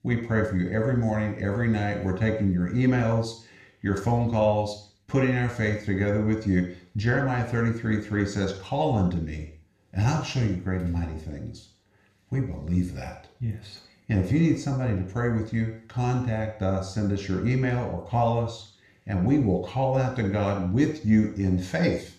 we pray for you every morning every night we're taking your emails your phone calls putting our faith together with you jeremiah 33 3 says call unto me and i'll show you great and mighty things we believe that yes and if you need somebody to pray with you, contact us, send us your email or call us, and we will call out to God with you in faith.